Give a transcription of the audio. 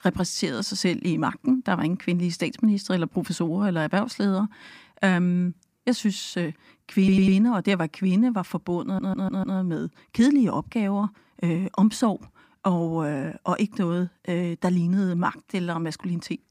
repræsenterede sig selv i magten. Der var ingen kvindelige statsminister eller professorer eller erhvervsledere. jeg synes, at kvinder og det var være kvinde var forbundet med kedelige opgaver, omsorg, og, øh, og ikke noget, øh, der lignede magt eller maskulinitet.